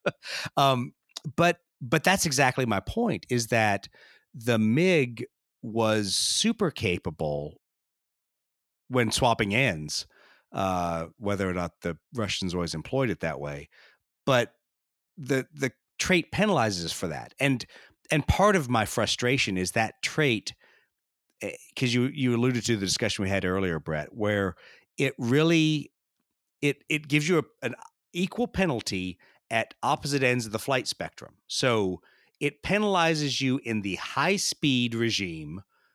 but but that's exactly my point is that the MiG was super capable when swapping ends, uh, whether or not the Russians always employed it that way. But the the trait penalizes us for that. And and part of my frustration is that trait, because you you alluded to the discussion we had earlier, Brett, where it really it it gives you a, an equal penalty at opposite ends of the flight spectrum. So it penalizes you in the high speed regime,